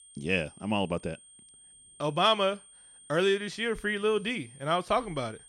Yeah, I'm all about that. Obama. Earlier this year, Free Lil D, and I was talking about it.